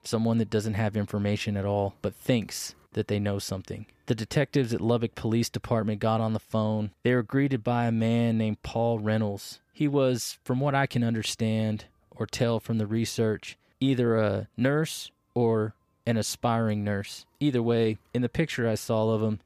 someone that doesn't have information at all, but thinks that they know something. The detectives at Lubbock Police Department got on the phone. They were greeted by a man named Paul Reynolds. He was, from what I can understand or tell from the research, either a nurse or an aspiring nurse. Either way, in the picture I saw of him,